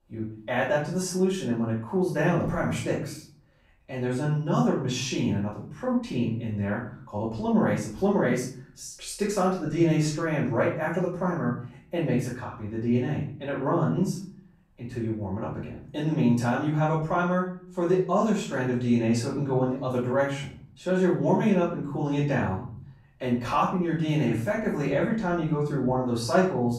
You add that to the solution, and when it cools down, the primer sticks. And there's another machine, another protein in there called a polymerase. A polymerase sticks onto the DNA strand right after the primer and makes a copy of the DNA. And it runs until you warm it up again. In the meantime, you have a primer for the other strand of DNA so it can go in the other direction. So, as you're warming it up and cooling it down and copying your DNA, effectively, every time you go through one of those cycles,